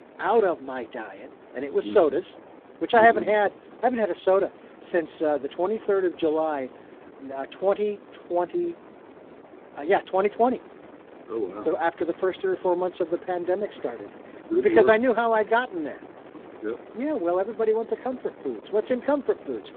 out of my diet and it was mm-hmm. sodas which I mm-hmm. haven't had I haven't had a soda since uh, the 23rd of July uh, 2020 mm-hmm. uh, yeah 2020 oh wow th- after the first three or four months of the pandemic started Good because word. I knew how I'd gotten there yeah yeah well everybody went to comfort foods what's in comfort foods